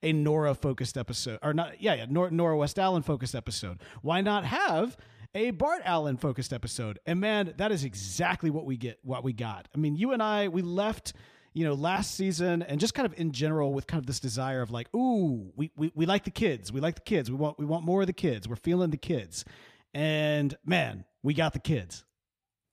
a nora focused episode or not yeah yeah nora west allen focused episode why not have a bart allen focused episode and man that is exactly what we get what we got i mean you and i we left you know, last season, and just kind of in general, with kind of this desire of like, ooh, we, we, we like the kids, we like the kids, we want we want more of the kids, we're feeling the kids, and man, we got the kids.